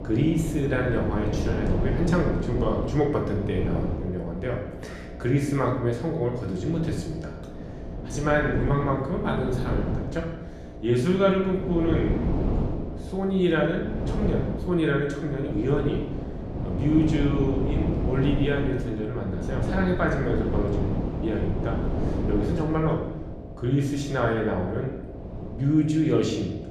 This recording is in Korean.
그리스라는 영화에 출연한 이후에 한창 주바, 주목받던 때에 나왔던 영화인데요. 그리스만큼의 성공을 거두지 못했습니다. 하지만 음악만큼은 많은 사랑을 받았죠. 예술가를 꿈꾸는 그 소니라는 청년, 소니라는 청년이 우연히 뮤즈인 올리비아 뉴턴 존을 만나서 사랑에 빠지면서 벌어지는 이야기입니다. 여기서 정말로 그리스 신화에 나오는 뮤즈 여신,